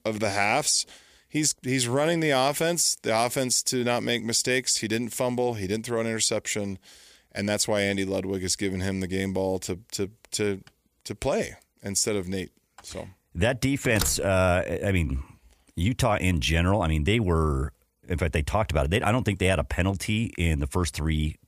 of the halves he's he's running the offense the offense to not make mistakes he didn't fumble he didn't throw an interception and that's why Andy Ludwig has given him the game ball to to to to play instead of Nate so that defense uh I mean Utah in general I mean they were in fact, they talked about it. They, I don't think they had a penalty in the first three.